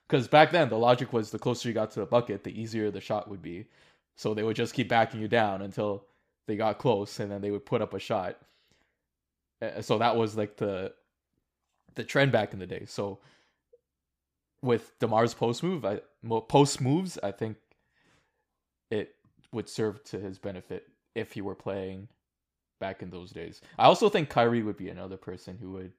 because back then the logic was the closer you got to the bucket, the easier the shot would be. So they would just keep backing you down until they got close, and then they would put up a shot. So that was like the. The trend back in the day. So, with Demar's post move, I post moves, I think it would serve to his benefit if he were playing back in those days. I also think Kyrie would be another person who would